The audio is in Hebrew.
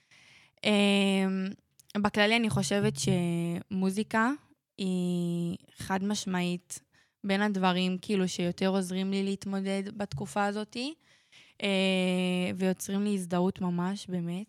Um, בכללי אני חושבת שמוזיקה היא חד משמעית בין הדברים כאילו שיותר עוזרים לי להתמודד בתקופה הזאתי uh, ויוצרים לי הזדהות ממש,